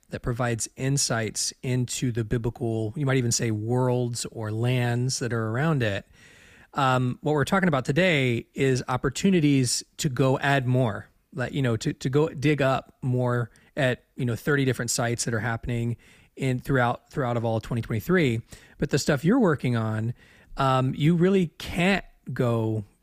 that provides insights into the biblical you might even say worlds or lands that are around it um, what we're talking about today is opportunities to go add more like you know to to go dig up more at you know 30 different sites that are happening in throughout throughout of all of 2023, but the stuff you're working on, um, you really can't go